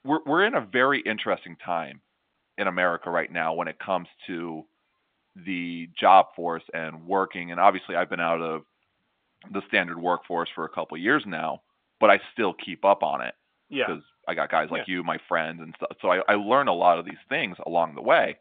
we're, we're in a very interesting time in America right now when it comes to the job force and working. And obviously, I've been out of the standard workforce for a couple of years now, but I still keep up on it because yeah. I got guys like yeah. you, my friends, and stuff. So I, I learn a lot of these things along the way.